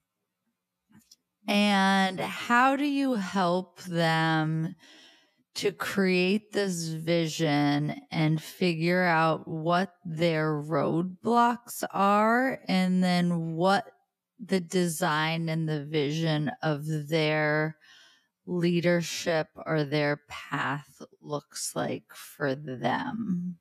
And how do you help them to create this vision and figure out what their roadblocks are, and then what the design and the vision of their? Leadership or their path looks like for them?